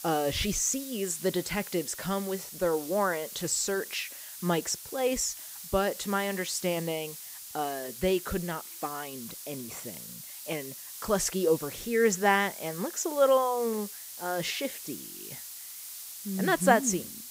Uh, she sees the detectives come with their warrant to search Mike's place, but to my understanding uh, they could not find anything, and Klusky overhears that and looks a little uh, shifty. Mm-hmm. And that's that scene.